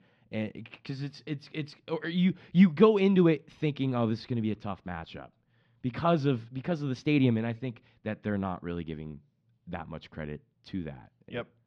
because it's it's it's or you you go into it thinking oh this is going to be a tough matchup because of because of the stadium and I think that they're not really giving that much credit to that. Yep,